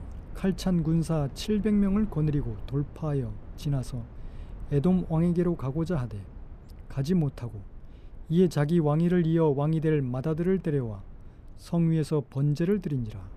칼찬 군사 700명을 거느리고 돌파하여 지나서 애돔 왕에게로 가고자 하되 가지 못하고 이에 자기 왕위를 이어 왕이 될 마다들을 데려와 성위에서 번제를 드린지라